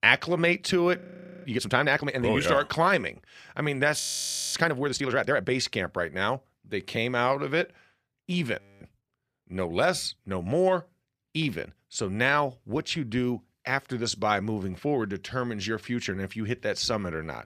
Acclimate to it. You get some time to acclimate, and then oh, you yeah. start climbing. I mean, that's kind of where the Steelers are at. They're at base camp right now. They came out of it, even, no less, no more, even. So now, what you do after this by moving forward determines your future, and if you hit that summit or